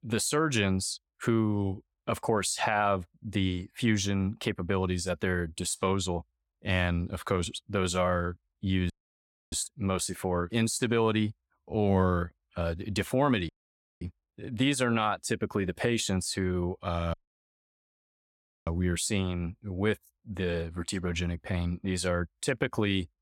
the surgeons who, of course, have the fusion capabilities at their disposal, and of course, those are used mostly for instability or uh, deformity, these are not typically the patients who uh, we are seeing with the vertebrogenic pain. These are typically,